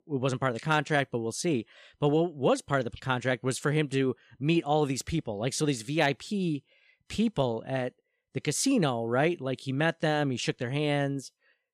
it wasn't part of the contract, but we'll see. But what was part of the contract was for him to meet all of these people. Like, so these VIP people at the casino, right? Like he met them, he shook their hands,